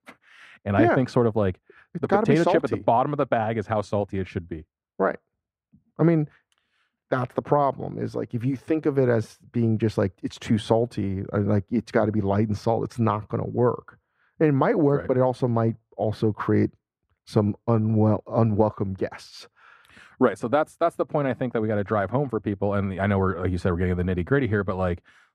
And yeah. I think, sort of like the potato chip at the bottom of the bag is how salty it should be. Right. I mean, that's the problem is like if you think of it as being just like it's too salty, like it's got to be light and salt, it's not going to work. And it might work, right. but it also might also create some unwell, unwelcome guests right so that's that's the point i think that we got to drive home for people and the, i know we're like you said we're getting the nitty-gritty here but like